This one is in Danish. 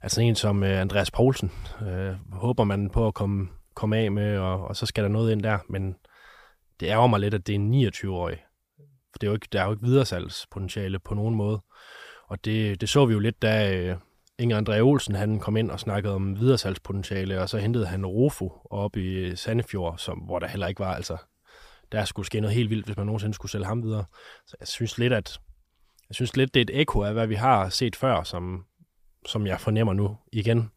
at sådan en som Andreas Poulsen øh, håber man på at komme, komme af med, og, og så skal der noget ind der, men det ærger mig lidt, at det er en 29-årig. For det er jo ikke, der er jo ikke vidersalgspotentiale på nogen måde. Og det, det, så vi jo lidt, da Inger André Olsen han kom ind og snakkede om vidersalgspotentiale, og så hentede han Rofu op i Sandefjord, som, hvor der heller ikke var. Altså, der skulle ske noget helt vildt, hvis man nogensinde skulle sælge ham videre. Så jeg synes lidt, at jeg synes lidt, det er et ekko af, hvad vi har set før, som, som, jeg fornemmer nu igen.